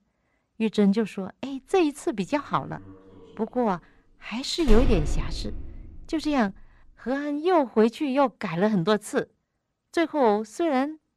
。玉珍就说：“哎，这一次比较好了，不过还是有点瑕疵。”就这样，何安又回去又改了很多次。最后虽然